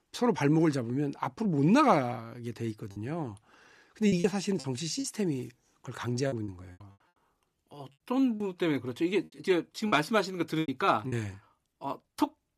서로 발목을 잡으면 앞으로 못 나가게 돼 있거든요. 근데 이게 사실은 정치 시스템이 그걸 강제하고 있는 거예요. 어떤 부분 때문에 그렇죠. 이게 지금 말씀하시는 거 들으니까 네. 턱